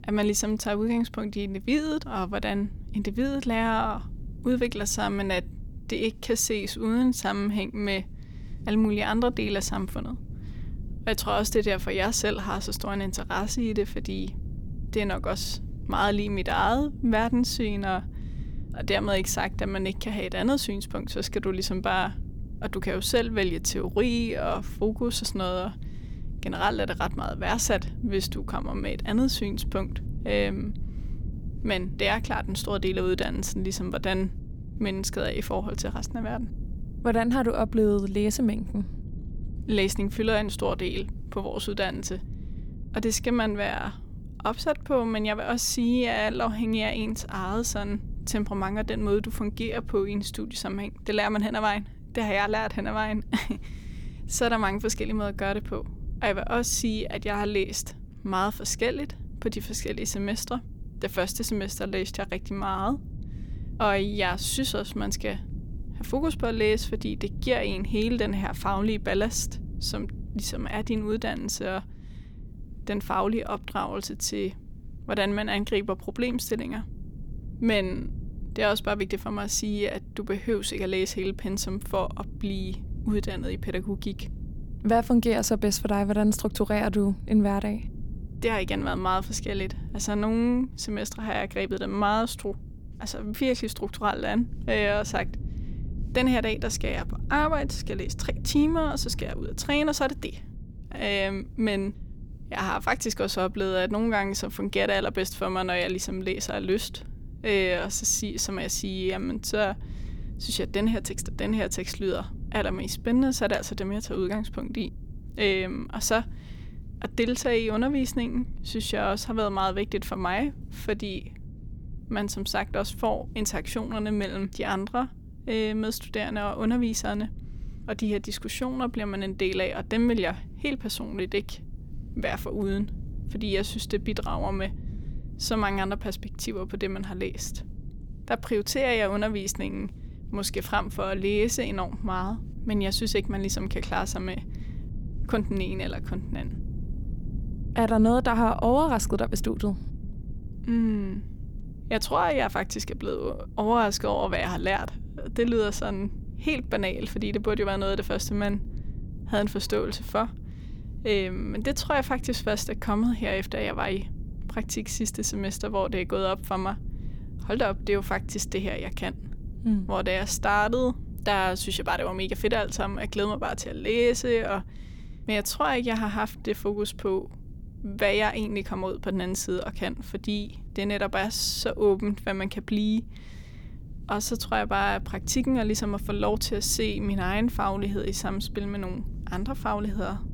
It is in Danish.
at man ligesom tager udgangspunkt i individet, og hvordan individet lærer og udvikler sig, men at det ikke kan ses uden sammenhæng med alle mulige andre dele af samfundet. Og jeg tror også, det er derfor, jeg selv har så stor en interesse i det, fordi det er nok også meget lige mit eget verdenssyn, og dermed ikke sagt, at man ikke kan have et andet synspunkt, så skal du ligesom bare, og du kan jo selv vælge teori og fokus og sådan noget, og Generelt er det ret meget værdsat, hvis du kommer med et andet synspunkt. Øhm, men det er klart en stor del af uddannelsen, ligesom hvordan mennesket er i forhold til resten af verden. Hvordan har du oplevet læsemængden? Læsning fylder en stor del på vores uddannelse. Og det skal man være opsat på, men jeg vil også sige, at alt afhængig af ens eget sådan temperament og den måde, du fungerer på i en studiesammenhæng, det lærer man hen ad vejen, det har jeg lært hen ad vejen, så er der mange forskellige måder at gøre det på. Og jeg vil også sige, at jeg har læst meget forskelligt på de forskellige semestre. Det første semester læste jeg rigtig meget. Og jeg synes også, man skal have fokus på at læse, fordi det giver en hele den her faglige ballast, som ligesom er din uddannelse og den faglige opdragelse til, hvordan man angriber problemstillinger. Men det er også bare vigtigt for mig at sige, at du behøver ikke at læse hele pensum for at blive uddannet i pædagogik. Hvad fungerer så bedst for dig? Hvordan strukturerer du en hverdag? Det har igen været meget forskelligt. Altså nogle semestre har jeg grebet det meget stru altså, virkelig strukturelt an. Og sagt, den her dag, der skal jeg på arbejde, skal jeg læse tre timer, og så skal jeg ud og træne, og så er det det. men jeg har faktisk også oplevet, at nogle gange så fungerer det allerbedst for mig, når jeg ligesom læser af lyst. og så, som jeg sige, jamen så synes jeg, at den her tekst og den her tekst lyder er der spændende, så er det altså dem, jeg tager udgangspunkt i. Øhm, og så at deltage i undervisningen, synes jeg også har været meget vigtigt for mig, fordi man som sagt også får interaktionerne mellem de andre øh, medstuderende og underviserne, og de her diskussioner bliver man en del af, og dem vil jeg helt personligt ikke være for uden, fordi jeg synes, det bidrager med så mange andre perspektiver på det, man har læst. Der prioriterer jeg undervisningen måske frem for at læse enormt meget. Men jeg synes ikke, man ligesom kan klare sig med kun den ene eller kun den anden. Er der noget, der har overrasket dig ved studiet? Mm. Jeg tror, jeg faktisk er blevet overrasket over, hvad jeg har lært. Det lyder sådan helt banalt, fordi det burde jo være noget af det første, man havde en forståelse for. Øh, men det tror jeg faktisk først er kommet her, efter jeg var i praktik sidste semester, hvor det er gået op for mig. Hold da op, det er jo faktisk det her, jeg kan. Hmm. Hvor da jeg startede, der synes jeg bare, det var mega fedt alt sammen. Jeg glæder mig bare til at læse. Og... Men jeg tror ikke, jeg har haft det fokus på, hvad jeg egentlig kommer ud på den anden side og kan. Fordi det netop er netop bare så åbent, hvad man kan blive. Og så tror jeg bare, at praktikken og ligesom at få lov til at se min egen faglighed i samspil med nogle andre fagligheder.